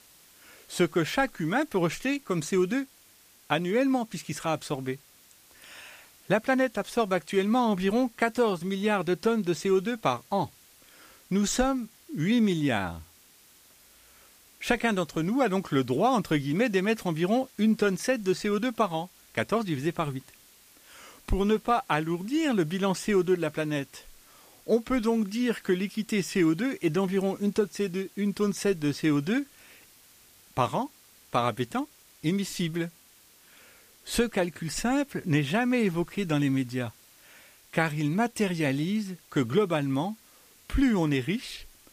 ce que chaque humain peut rejeter comme CO2 annuellement puisqu'il sera absorbé. La planète absorbe actuellement environ 14 milliards de tonnes de CO2 par an. Nous sommes 8 milliards. Chacun d'entre nous a donc le droit, entre guillemets, d'émettre environ une tonne 7 de CO2 par an, 14 divisé par 8. Pour ne pas alourdir le bilan CO2 de la planète, on peut donc dire que l'équité CO2 est d'environ une tonne 7 de CO2 par an, par habitant, émissible. Ce calcul simple n'est jamais évoqué dans les médias, car il matérialise que globalement, plus on est riche,